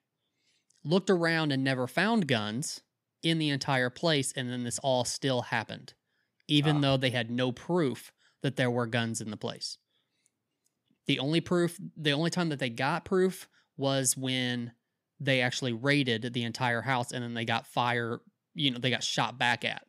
looked around and never found guns in the entire place and then this all still happened even uh. though they had no proof that there were guns in the place the only proof the only time that they got proof was when they actually raided the entire house and then they got fire you know they got shot back at